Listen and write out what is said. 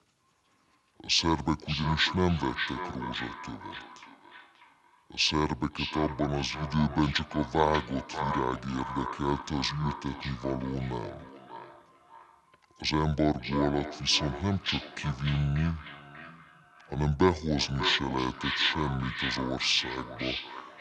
A szerbek ugyanis nem vettek rózsatövet. A szerbeket abban az időben csak a vágott virág érdekelte, az ültetni való nem. Az embargó alatt viszont nem csak kivinni, hanem behozni se lehetett semmit az országba,